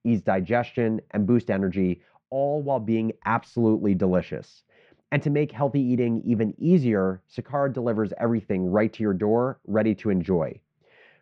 ease digestion, and boost energy all while being absolutely delicious. And to make healthy eating even easier, Sakara delivers everything right to your door, ready to enjoy.